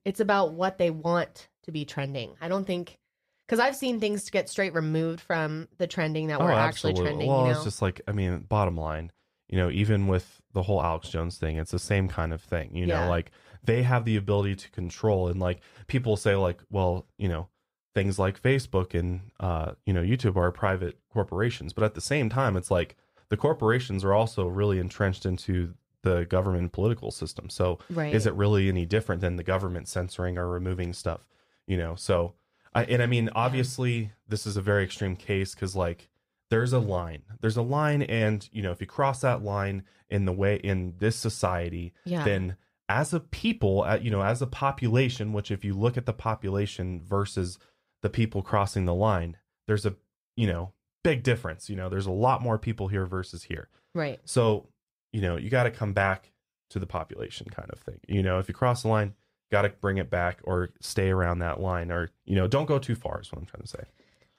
it's about what they want to be trending i don't think because i've seen things get straight removed from the trending that oh, we're actually trending well you know? it's just like i mean bottom line you know even with the whole alex jones thing it's the same kind of thing you yeah. know like they have the ability to control and like people say like well you know things like facebook and uh, you know youtube are private corporations but at the same time it's like the corporations are also really entrenched into the government political system so right. is it really any different than the government censoring or removing stuff you know, so I and I mean, obviously, yeah. this is a very extreme case because, like, there's a line. There's a line, and you know, if you cross that line in the way in this society, yeah. then as a people, at you know, as a population, which if you look at the population versus the people crossing the line, there's a you know big difference. You know, there's a lot more people here versus here. Right. So you know, you got to come back to the population kind of thing. You know, if you cross the line. Got to bring it back or stay around that line, or you know, don't go too far, is what I'm trying to say,